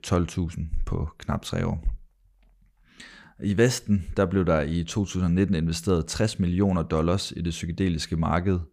12.000 på knap 3 år i Vesten der blev der i 2019 investeret 60 millioner dollars i det psykedeliske marked.